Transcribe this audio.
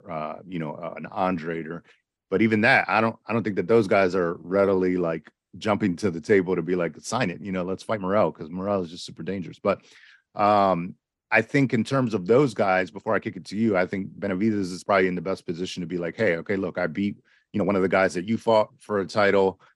uh, you know, uh, an Andre or, but even that, I don't I don't think that those guys are readily like Jumping to the table to be like, sign it, you know, let's fight morel because morel is just super dangerous. But, um, I think in terms of those guys, before I kick it to you, I think Benavides is probably in the best position to be like, hey, okay, look, I beat you know one of the guys that you fought for a title.